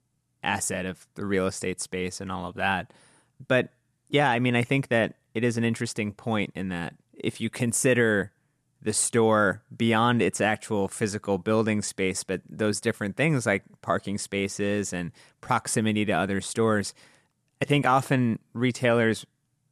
asset of the real estate space and all of that. But yeah, I mean, I think that it is an interesting point in that if you consider. The store beyond its actual physical building space, but those different things like parking spaces and proximity to other stores. I think often retailers